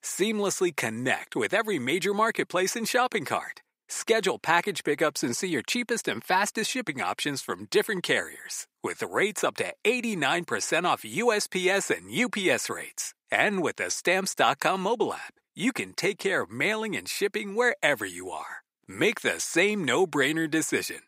seamlessly connect with every major marketplace and shopping cart. Schedule package pickups and see your cheapest and fastest shipping options from different carriers with rates up to 89% off USPS and UPS rates. And with the stamps.com mobile app, you can take care of mailing and shipping wherever you are. Make the same no-brainer decision